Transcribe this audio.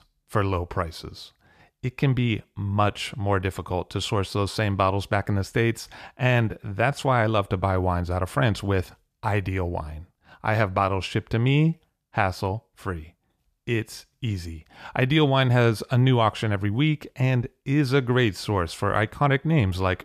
for low prices. It can be much more difficult to source those same bottles back in the States, and that's why I love to buy wines out of France with Ideal Wine. I have bottles shipped to me, hassle free. It's easy. Ideal Wine has a new auction every week and is a great source for iconic names like